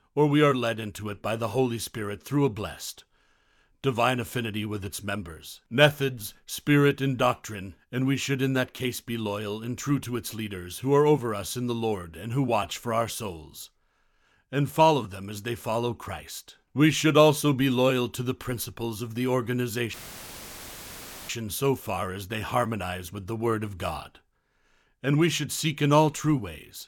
or we are led into it by the Holy Spirit through a blessed, divine affinity with its members, methods, spirit, and doctrine, and we should in that case be loyal and true to its leaders, who are over us in the Lord and who watch for our souls. And follow them as they follow Christ. We should also be loyal to the principles of the organization so far as they harmonize with the Word of God. And we should seek in all true ways,